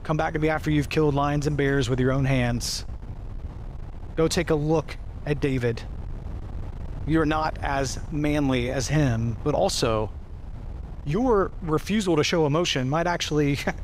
come back to me after you've killed lions and bears with your own hands. Go take a look at David. You're not as manly as him, but also. Your refusal to show emotion might actually,